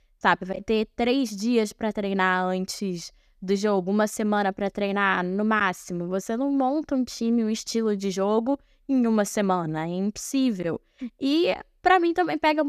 sabe vai ter três dias para treinar antes do jogo, uma semana para treinar no máximo. Você não monta um time, um estilo de jogo em uma semana, é impossível. E para mim também pega